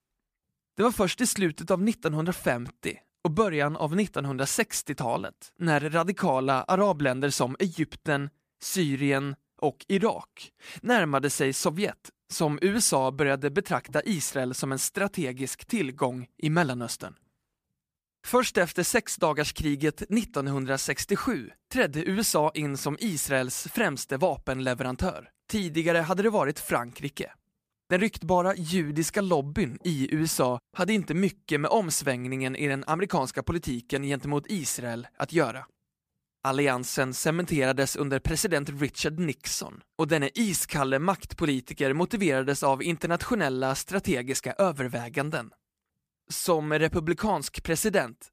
Det var först i slutet av 1950 och början av 1960-talet när radikala arabländer som Egypten, Syrien och Irak närmade sig Sovjet som USA började betrakta Israel som en strategisk tillgång i Mellanöstern. Först efter sexdagarskriget 1967 trädde USA in som Israels främste vapenleverantör. Tidigare hade det varit Frankrike. Den ryktbara judiska lobbyn i USA hade inte mycket med omsvängningen i den amerikanska politiken gentemot Israel att göra. Alliansen cementerades under president Richard Nixon och denna iskalle maktpolitiker motiverades av internationella strategiska överväganden. Som republikansk president